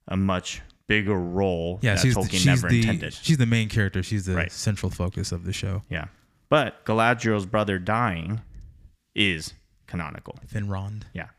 a much bigger role Yeah, that she's Tolkien the, she's never the, intended. She's the main character, she's the right. central focus of the show. Yeah. But Galadriel's brother dying is canonical. Finron Yeah,